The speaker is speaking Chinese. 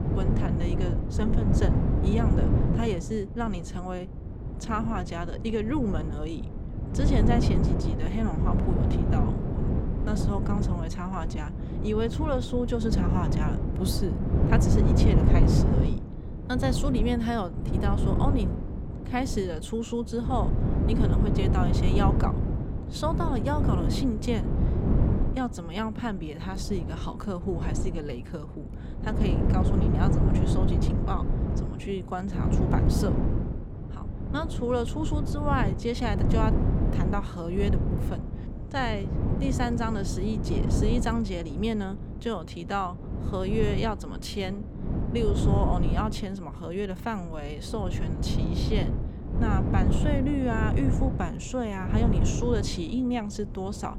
文坛的一个身份证。”一样的，它也是让你成为插画家的一个入门而已。之前在前几集的《黑龙花铺》有提到，我那时候刚成为插画家，以为出了书就是插画家了，不是，它只是一切的开始而已。那在书里面，他有提到说，哦，你开始了出书之后，你可能会接到一些邀稿，收到了邀稿的信件。要怎么样判别他是一个好客户还是一个雷客户？他可以告诉你你要怎么去收集情报，怎么去观察出版社。好，那除了出书之外，接下来就要谈到合约的部分。在第三章的十一节、十一章节里面呢，就有提到合约要怎么签。例如说，哦，你要签什么合约的范围、授权的期限、那版税率啊、预付版税啊，还有你书的起印量是多少